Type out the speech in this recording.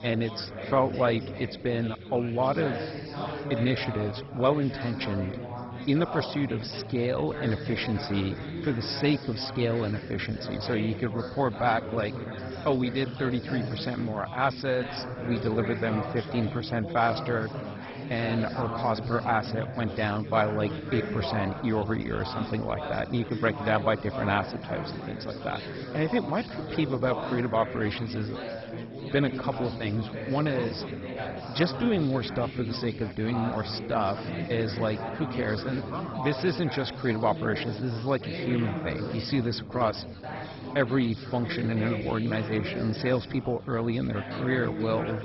And it's felt like it's been a lot of initiatives, well intentioned, in the pursuit of scale and efficiency for the sake of scale and efficiency. So you could report back, like, oh, we did 33% more assets. We delivered them 15% faster. And our cost per asset went down by like 8% year over year or something like that. And you could break it down by different asset types and things like that. And I think my peeve about creative operations has been a couple of things. One is just doing more stuff for the sake of doing more stuff is like who cares? And this isn't just creative operations. This is like a human thing. You see this across every function in an organization. Salespeople early in their career will